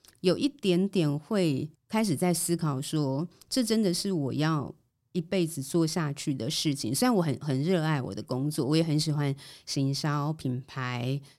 有一点点会。开始在思考说，这真的是我要一辈子做下去的事情。虽然我很很热爱我的工作，我也很喜欢行销品牌